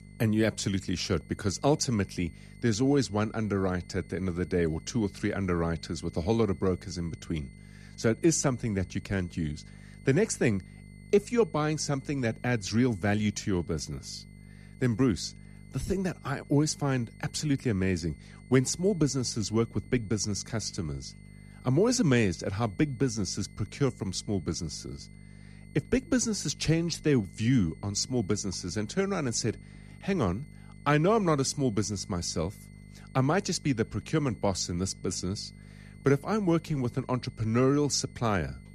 And you absolutely should because ultimately there's always one underwriter at the end of the day, or two or three underwriters with a whole lot of brokers in between. So it is something that you can't use. The next thing, if you're buying something that adds real value to your business, then Bruce, the thing that I always find absolutely amazing when small businesses work with big business customers, I'm always amazed at how big businesses procure from small businesses. If big businesses change their view on small businesses and turn around and said, Hang on, I know I'm not a small business myself. I might just be the procurement boss in this business. But if I'm working with an entrepreneurial supplier,